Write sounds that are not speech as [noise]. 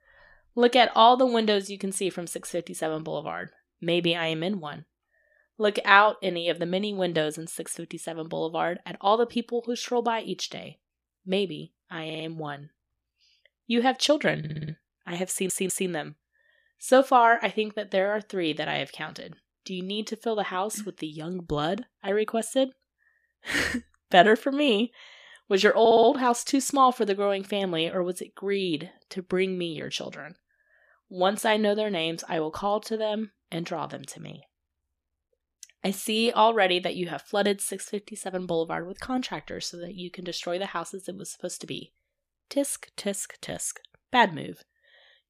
Look at all the windows you can see from 657 Boulevard. Maybe I am in one. Look out any of the many windows in 657 Boulevard at all the people who stroll by each day. Maybe I am one. You have children. I have seen them. So far, I think that there are three that I have counted. Do you need to fill the house with the young blood? I requested. [laughs] Better for me. Was your old house too small for the growing family or was it greed to bring me your children? Once I know their names, I will call to them and draw them to me. I see already that you have flooded six hundred fifty seven Boulevard with contractors so that you can destroy the houses it was supposed to be. Tisk, tisk, tisk. Bad move.